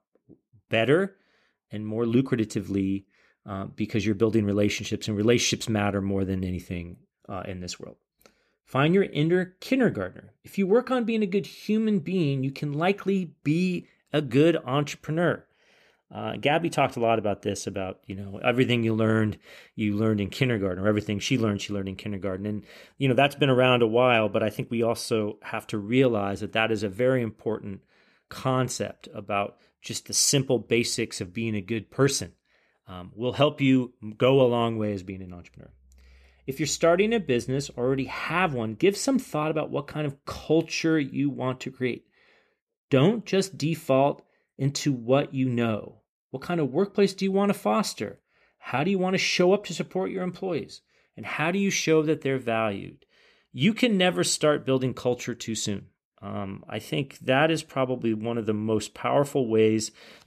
better and more lucratively uh, because you're building relationships and relationships matter more than anything. Uh, in this world, find your inner kindergartner If you work on being a good human being, you can likely be a good entrepreneur. Uh, Gabby talked a lot about this about you know everything you learned you learned in kindergarten or everything she learned she learned in kindergarten and you know that 's been around a while, but I think we also have to realize that that is a very important concept about just the simple basics of being a good person um, will help you go a long way as being an entrepreneur. If you're starting a business or already have one, give some thought about what kind of culture you want to create. Don't just default into what you know. What kind of workplace do you want to foster? How do you want to show up to support your employees? And how do you show that they're valued? You can never start building culture too soon. Um, i think that is probably one of the most powerful ways